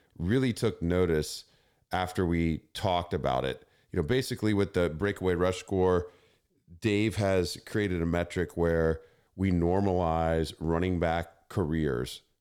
Really took notice after we talked about it. You know, basically, with the breakaway rush score, Dave has created a metric where we normalize running back careers